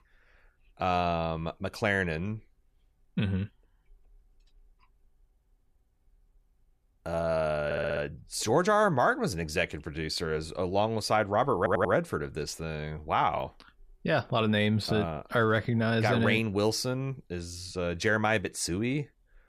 mm-hmm. Uh George R. R. Martin was an executive producer, as alongside Robert Redford of this thing. Wow yeah a lot of names that uh, are recognized got rain in it. wilson is uh, jeremiah bitsui